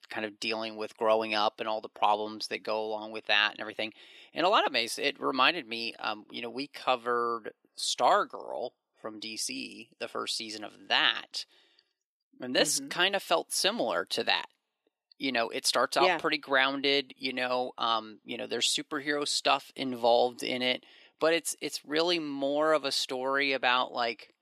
kind of dealing with growing up and all the problems that go along with that and everything. And a lot of ways it reminded me. Um, you know we covered Star from DC, the first season of that, and this mm-hmm. kind of felt similar to that. You know, it starts out yeah. pretty grounded. You know, um, you know there's superhero stuff involved in it, but it's it's really more of a story about like